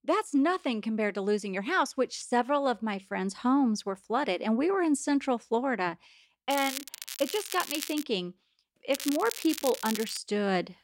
that's nothing compared to losing your house which several of my friends' homes were flooded and we were in central florida and it just got me thinking if more people understood